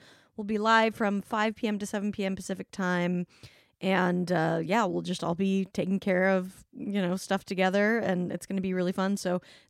We'll be live from five p.m. to seven p.m. Pacific time. And uh yeah, we'll just all be taking care of, you know, stuff together and it's gonna be really fun. So